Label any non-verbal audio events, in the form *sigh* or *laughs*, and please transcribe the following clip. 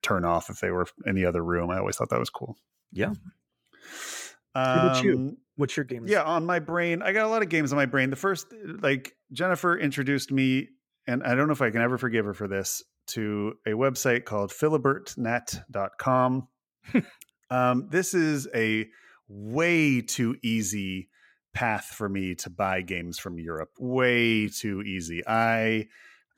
turn off if they were in the other room i always thought that was cool yeah mm-hmm. um, you? what's your what's your game yeah on my brain i got a lot of games on my brain the first like jennifer introduced me and i don't know if i can ever forgive her for this to a website called philibertnet.com *laughs* Um, this is a way too easy path for me to buy games from Europe. Way too easy.